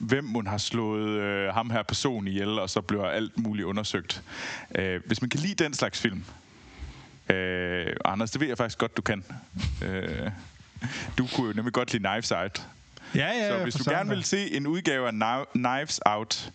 Hvem, hvem hun har slået øh, ham her person ihjel, og så bliver alt muligt undersøgt. Øh, hvis man kan lide den slags film, øh, Anders, det ved jeg faktisk godt, du kan. Øh, du kunne nemlig godt lide knife sight. Ja, ja, så ja, ja, hvis du, så du så gerne vil se en udgave af Knives Out